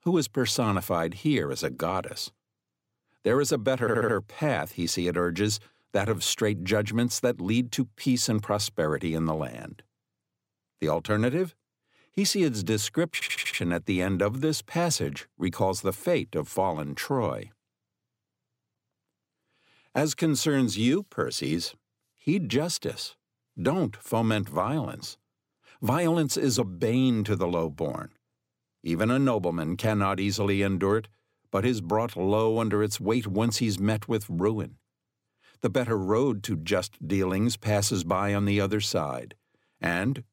who is personified here as a goddess. There is a better path, Hesiod urges, that of straight judgments that lead to peace and prosperity in the land. The alternative? Hesiod's description at the end of this passage recalls the fate of fallen Troy. As concerns you, Perseus, Heed justice. Don't foment violence. Violence is a bane to the low born. Even a nobleman cannot easily endure it, but is brought low under its weight once he's met with ruin. The better road to just dealings passes by on the other side, and